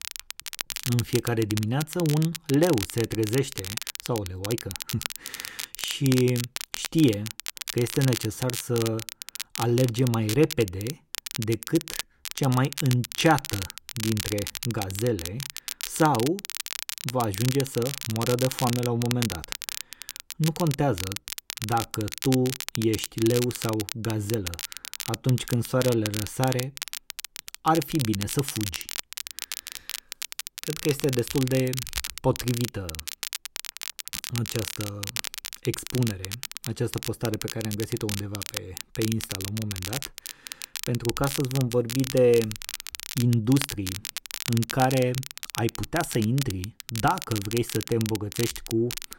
În fiecare dimineață, un leu se trezește sau o leuaică și știe că este necesar să alerge mai repede decât. Cea mai înceată dintre gazele, sau va ajunge să moară de foame la un moment dat. Nu contează dacă tu ești leu sau gazelă atunci când soarele răsare, ar fi bine să fugi. Cred că este destul de potrivită această expunere, această postare pe care am găsit-o undeva pe, pe Insta la un moment dat pentru că astăzi vom vorbi de industrii în care ai putea să intri dacă vrei să te îmbogățești cu